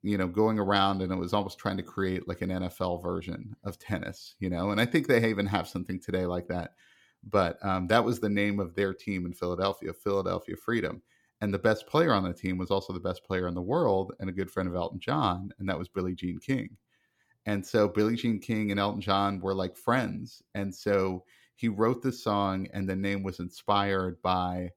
you know going around and it was almost trying to create like an nfl version of tennis you know and i think they even have something today like that but um, that was the name of their team in Philadelphia, Philadelphia Freedom. And the best player on the team was also the best player in the world and a good friend of Elton John, and that was Billie Jean King. And so Billie Jean King and Elton John were like friends. And so he wrote this song, and the name was inspired by,